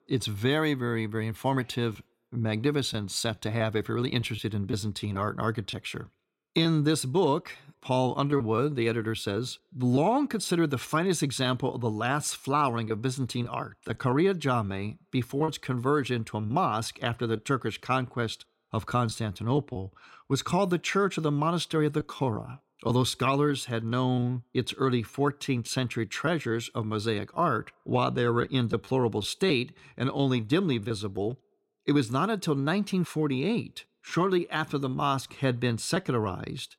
It's very, very, very informative, magnificent set to have if you're really interested in Byzantine art and architecture. In this book, Paul Underwood, the editor says, long considered the finest example of the last flowering of Byzantine art, the Karia Jame, before its conversion to a mosque after the Turkish conquest of Constantinople, was called the Church of the Monastery of the Korah. Although scholars had known its early 14th century treasures of mosaic art while they were in deplorable state and only dimly visible, it was not until 1948. Shortly after the mosque had been secularized,